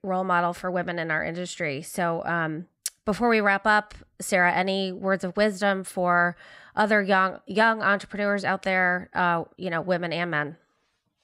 role model for women in our industry so um, before we wrap up sarah any words of wisdom for other young young entrepreneurs out there uh, you know women and men